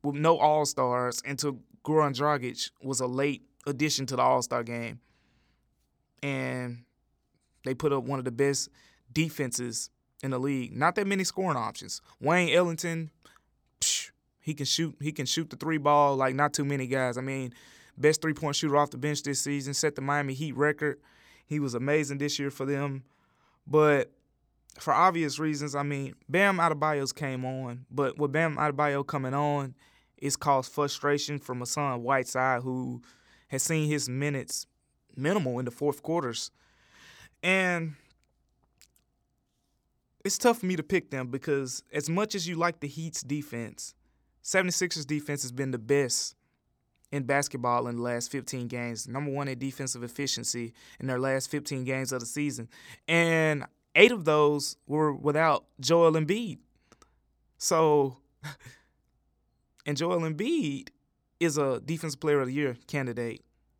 With no All Stars until Goran Dragic was a late addition to the All Star game, and they put up one of the best defenses in the league. Not that many scoring options. Wayne Ellington, psh, he can shoot. He can shoot the three ball. Like not too many guys. I mean, best three point shooter off the bench this season. Set the Miami Heat record. He was amazing this year for them, but. For obvious reasons, I mean, Bam Adebayo's came on, but with Bam Adebayo coming on, it's caused frustration from my son, Whiteside, who has seen his minutes minimal in the fourth quarters. And it's tough for me to pick them because as much as you like the Heat's defense, 76ers defense has been the best in basketball in the last 15 games, number one in defensive efficiency in their last 15 games of the season. And Eight of those were without Joel Embiid. So, and Joel Embiid is a Defensive Player of the Year candidate,